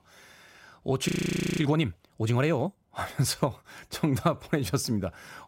579호님, 오징어래요? 하면서 정답 보내주셨습니다.